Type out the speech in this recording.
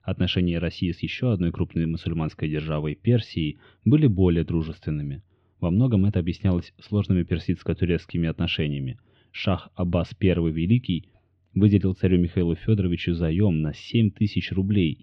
Отношения России с еще одной крупной мусульманской державой Персией были более дружественными. Во многом это объяснялось сложными персидско-турецкими отношениями. Шах Аббас I Великий выделил царю Михаилу Федоровичу заем на 7 тысяч рублей